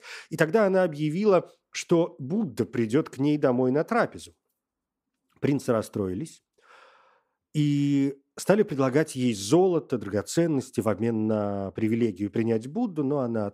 И тогда она объявила, что Будда придет к ней домой на трапезу. Принцы расстроились и стали предлагать ей золото, драгоценности в обмен на привилегию принять Будду, но она